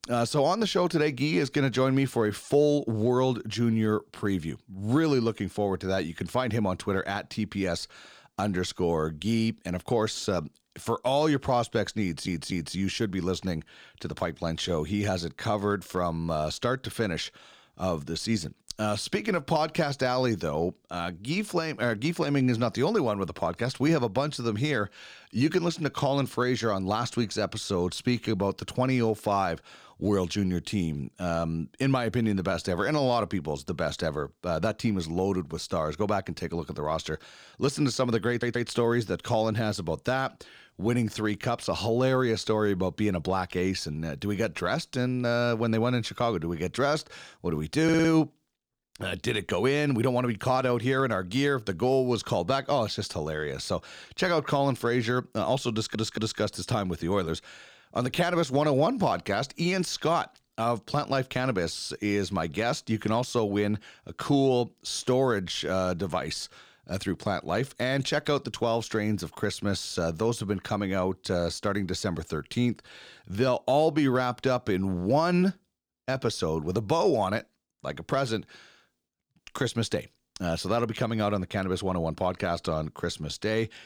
so on the show today gee is going to join me for a full world junior preview really looking forward to that you can find him on twitter at tps underscore gee and of course uh, for all your prospects needs you should be listening to the pipeline show he has it covered from uh, start to finish of the season uh, speaking of Podcast Alley, though, uh, Gee, Flame, or Gee Flaming is not the only one with a podcast. We have a bunch of them here. You can listen to Colin Frazier on last week's episode speak about the 2005 World Junior Team. Um, in my opinion, the best ever, and a lot of people's the best ever. Uh, that team is loaded with stars. Go back and take a look at the roster. Listen to some of the great stories that Colin has about that winning three cups, a hilarious story about being a black ace. And uh, do we get dressed And uh, when they went in Chicago? Do we get dressed? What do we do? Uh, did it go in? We don't want to be caught out here in our gear if the goal was called back. Oh, it's just hilarious. So, check out Colin Frazier, uh, also discussed his time with the Oilers. On the Cannabis 101 podcast, Ian Scott of Plant Life Cannabis is my guest. You can also win a cool storage uh, device uh, through Plant Life. And check out the 12 Strains of Christmas. Uh, those have been coming out uh, starting December 13th. They'll all be wrapped up in one episode with a bow on it, like a present christmas day uh, so that'll be coming out on the cannabis 101 podcast on christmas day